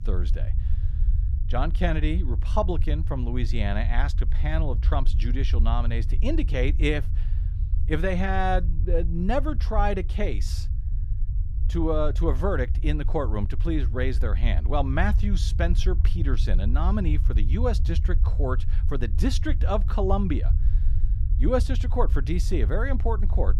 Thursday. John Kennedy, Republican from Louisiana, asked a panel of Trump's judicial nominees to indicate if, if they had never tried a case to a to a verdict in the courtroom to please raise their hand well matthew spencer peterson a nominee for the us district court for the district of columbia us district court for dc a very important court